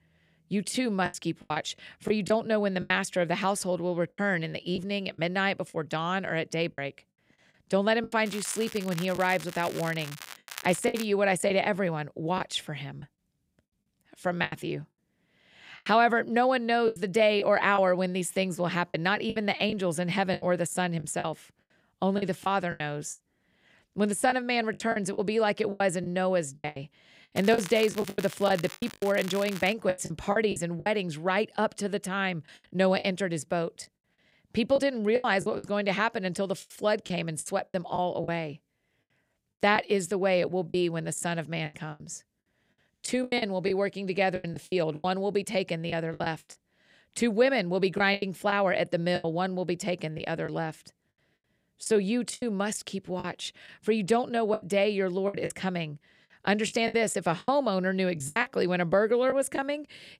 You too must keep watch, for you don't know when the master of the household will return in the evening, at midnight, before dawn, or at daybreak. Don't let him find you sleeping when he arrives without warning. I say to you what I say to everyone watch for him. From Matthew. However, no one knows the day or hour when these things will happen, not even the angels in heaven or the son himself. Only the father knows. When the Son of Man returns, it will be like it was in Noah's day. In those days before the flood, the people were enjoying banquets and parties and weddings right up to the time Noah entered his boat. People didn't realize what was going to happen until the flood came and swept them all away. That is the way it will be when the Son of Man comes. Two men will be working together in the field, one will be taken, the other left. Two women will be grinding flour at the mill, one will be taken, the other left. So, you too must keep watch, for you don't know what day your Lord is coming. Understand this if a homeowner knew exactly when a burglar was coming,